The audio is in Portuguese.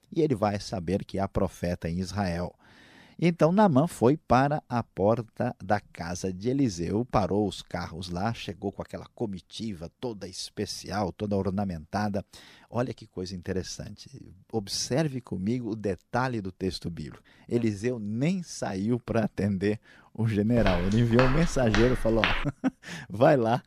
e ele vai saber que há profeta em Israel. Então Namã foi para a porta da casa de Eliseu, parou os carros lá, chegou com aquela comitiva toda especial, toda ornamentada. Olha que coisa interessante. Observe comigo o detalhe do texto bíblico. Eliseu nem saiu para atender o general. Ele enviou um mensageiro e falou: ó, vai lá,